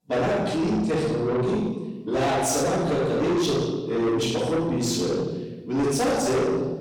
בנה כלי טכנולוגי להעצמה כלכלית של משפחות בישראל ולצד זה